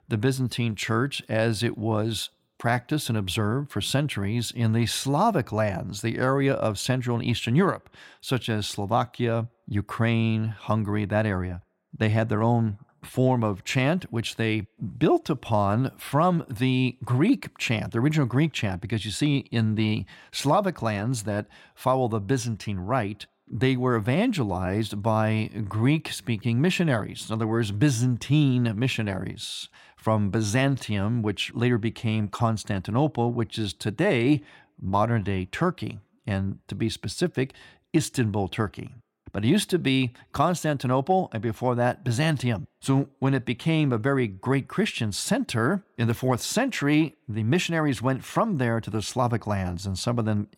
the Byzantine church as it was practiced and observed for centuries in the Slavic lands the area of central and eastern Europe such as Slovakia Ukraine Hungary that area they had their own Form of chant which they built upon from the Greek chant, the original Greek chant, because you see in the Slavic lands that follow the Byzantine rite, they were evangelized by Greek speaking missionaries. In other words, Byzantine missionaries from Byzantium, which later became Constantinople, which is today modern day Turkey, and to be specific, Istanbul, Turkey. But it used to be Constantinople and before that Byzantium. So, when it became a very great Christian center in the fourth century, the missionaries went from there to the Slavic lands. And some of them,